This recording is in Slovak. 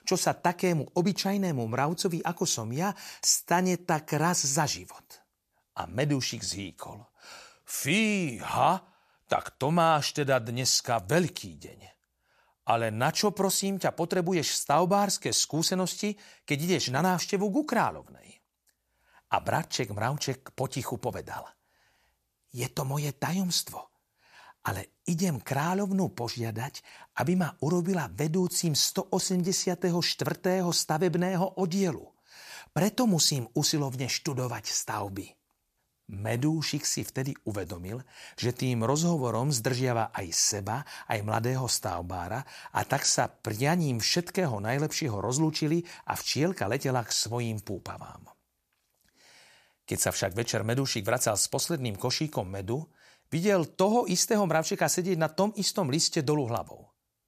čo sa takému obyčajnému mravcovi, ako som ja, stane tak raz za život a medúšik zhýkol. Fíha, tak to máš teda dneska veľký deň. Ale na čo prosím ťa potrebuješ stavbárske skúsenosti, keď ideš na návštevu ku královnej? A bratček Mravček potichu povedal. Je to moje tajomstvo, ale idem kráľovnú požiadať, aby ma urobila vedúcim 184. stavebného oddielu. Preto musím usilovne študovať stavby. Medúšik si vtedy uvedomil, že tým rozhovorom zdržiava aj seba, aj mladého stavbára a tak sa prianím všetkého najlepšieho rozlúčili a včielka letela k svojim púpavám. Keď sa však večer Medúšik vracal s posledným košíkom medu, videl toho istého mravčeka sedieť na tom istom liste dolu hlavou.